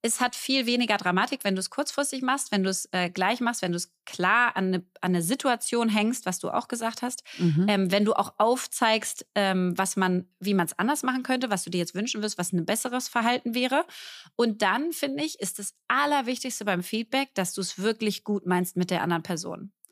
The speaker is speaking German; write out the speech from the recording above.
es hat viel weniger Dramatik, wenn du es kurzfristig machst, wenn du es äh, gleich machst, wenn du es klar an eine, an eine Situation hängst, was du auch gesagt hast, mhm. ähm, wenn du auch aufzeigst, ähm, was man, wie man es anders machen könnte, was du dir jetzt wünschen wirst, was ein besseres Verhalten wäre. Und dann, finde ich, ist das Allerwichtigste beim Feedback, dass du es wirklich gut meinst mit der anderen Person.